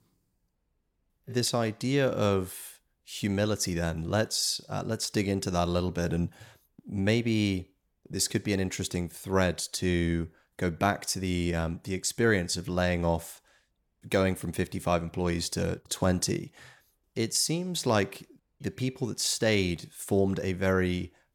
This idea of humility, then let's uh, let's dig into that a little bit, and maybe this could be an interesting thread to go back to the um, the experience of laying off, going from fifty five employees to twenty. It seems like. The people that stayed formed a very